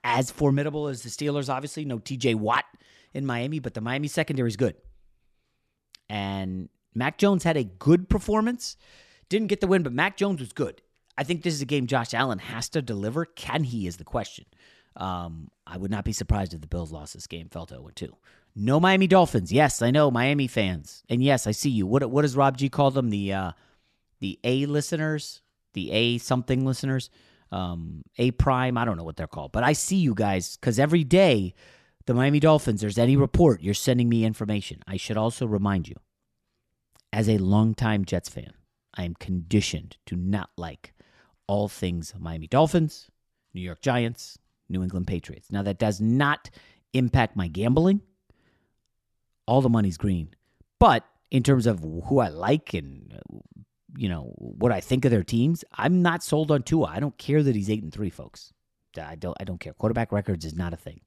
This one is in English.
as formidable as the Steelers'. Obviously, no TJ Watt in Miami, but the Miami secondary is good. And Mac Jones had a good performance; didn't get the win, but Mac Jones was good. I think this is a game Josh Allen has to deliver. Can he is the question. Um, I would not be surprised if the Bills lost this game. Felt to went two. No Miami Dolphins. yes, I know Miami fans and yes I see you what, what does Rob G call them the uh, the A listeners, the A something listeners, um, a prime, I don't know what they're called. but I see you guys because every day the Miami Dolphins, there's any report you're sending me information. I should also remind you as a longtime Jets fan, I am conditioned to not like all things Miami Dolphins, New York Giants, New England Patriots. Now that does not impact my gambling. All the money's green, but in terms of who I like and you know what I think of their teams, I'm not sold on Tua. I don't care that he's eight and three, folks. I don't. I don't care. Quarterback records is not a thing.